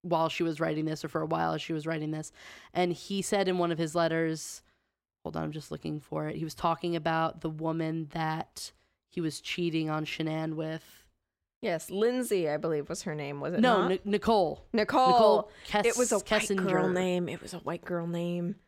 while she was writing this or for a while as she was writing this. And he said in one of his letters, hold on, I'm just looking for it, he was talking about the woman that he was cheating on Shenan with. Yes, Lindsay, I believe was her name, wasn't? No, not? N- Nicole. Nicole. Nicole Cass- it was a white Cassandra. girl name. It was a white girl name.